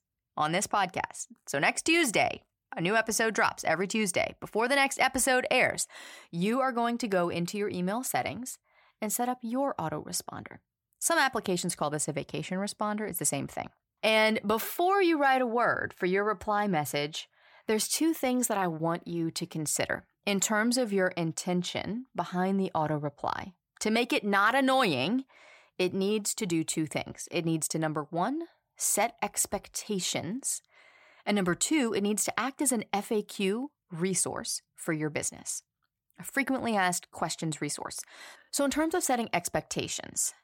on this podcast, so next Tuesday, a new episode drops every Tuesday. Before the next episode airs, you are going to go into your email settings and set up your autoresponder. Some applications call this a vacation responder, it's the same thing. And before you write a word for your reply message, there's two things that I want you to consider in terms of your intention behind the auto reply. To make it not annoying, it needs to do two things. It needs to, number one, set expectations. And number two, it needs to act as an FAQ resource for your business, a frequently asked questions resource. So, in terms of setting expectations,